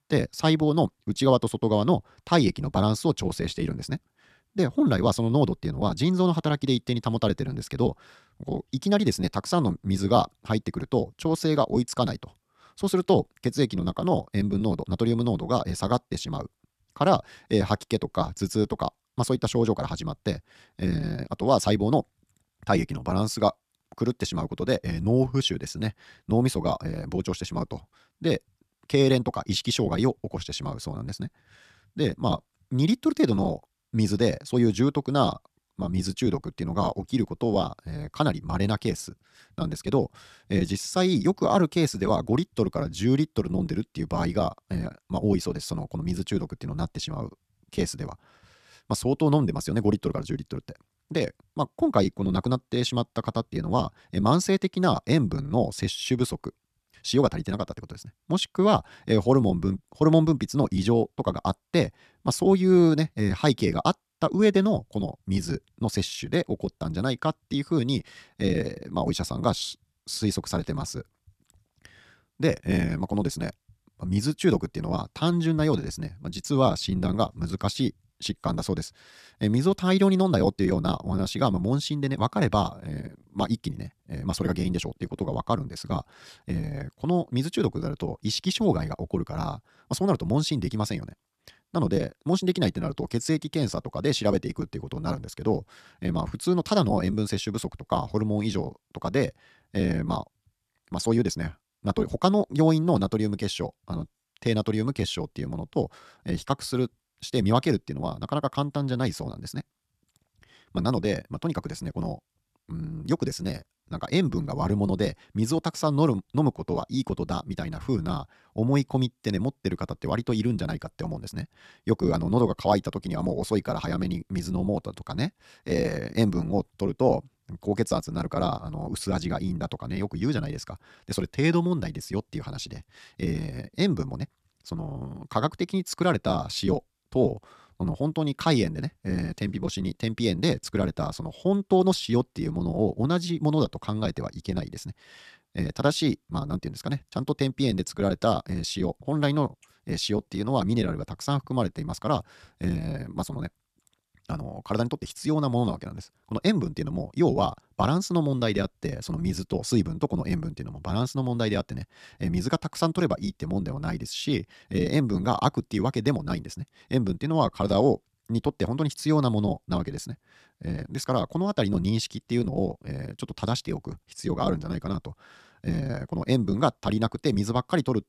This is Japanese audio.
て細胞の内側と外側の体液のバランスを調整しているんですね。で本来はその濃度っていうのは腎臓の働きで一定に保たれてるんですけどこういきなりですねたくさんの水が入ってくると調整が追いつかないとそうすると血液の中の塩分濃度ナトリウム濃度が下がってしまう。かから、えー、吐き気とか頭痛とかまあそういった症状から始まって、えー、あとは細胞の体液のバランスが狂ってしまうことで、えー、脳浮臭ですね脳みそが、えー、膨張してしまうとで痙攣とか意識障害を起こしてしまうそうなんですねでまあ2リットル程度の水でそういう重篤なまあ、水中毒っていうのが起きることは、えー、かなり稀なケースなんですけど、えー、実際よくあるケースでは5リットルから10リットル飲んでるっていう場合が、えー、まあ多いそうですそのこの水中毒っていうのになってしまうケースではまあ相当飲んでますよね5リットルから10リットルって。でまあ、今回この亡くなってしまった方っていうのは慢性的な塩分の摂取不足塩が足りてなかったってことですねもしくはホル,モン分ホルモン分泌の異常とかがあって、まあ、そういうね背景があった上でのこの水の摂取で起こったんじゃないかっていうふうに、えーまあ、お医者さんが推測されてます。で、えーまあ、このですね水中毒っていうのは単純なようでですね、まあ、実は診断が難しい疾患だそうです、えー、水を大量に飲んだよっていうようなお話が、まあ、問診でね分かれば、えー、まあ一気にね、えーまあ、それが原因でしょうっていうことが分かるんですが、えー、この水中毒であると意識障害が起こるから、まあ、そうなると問診できませんよねなので、問信できないってなると血液検査とかで調べていくっていうことになるんですけど、えー、まあ普通のただの塩分摂取不足とかホルモン異常とかで、えーまあまあ、そういうですねほ他の要因のナトリウム結晶あの低ナトリウム結晶っていうものと比較するして見分けるっていうのはなかなか簡単じゃないそうなんですね。まあ、なのでまあとにかくですねこのんよくですねなんか塩分が悪者で水をたくさんる飲むことはいいことだみたいな風な思い込みってね持ってる方って割といるんじゃないかって思うんですね。よくあの喉が渇いた時にはもう遅いから早めに水飲もうとかねえ塩分を取ると。高血圧になるからあの薄味がいいんだとかねよく言うじゃないですか。でそれ程度問題ですよっていう話で、えー、塩分もねその科学的に作られた塩とその本当に海塩でね、えー、天日干しに天日塩で作られたその本当の塩っていうものを同じものだと考えてはいけないですね。えー、正しいまあ何て言うんですかねちゃんと天皮塩で作られた塩本来の塩っていうのはミネラルがたくさん含まれていますから、えー、まそのねあのー、体にとって必要なものなわけなんですこの塩分っていうのも要はバランスの問題であってその水と水分とこの塩分っていうのもバランスの問題であってねえ水がたくさん取ればいいってもんではないですしえ塩分が悪っていうわけでもないんですね塩分っていうのは体をにとって本当に必要なものなわけですねえですからこのあたりの認識っていうのをえちょっと正しておく必要があるんじゃないかなと。えー、この塩分が足りなくて水ばっかり取る